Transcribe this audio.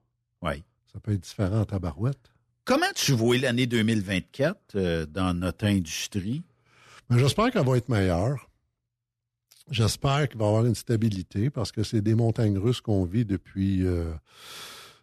ça peut être différent ta barouette. Comment tu vois l'année 2024 euh, dans notre industrie? mais ben, j'espère qu'elle va être meilleure. J'espère qu'il va y avoir une stabilité parce que c'est des montagnes russes qu'on vit depuis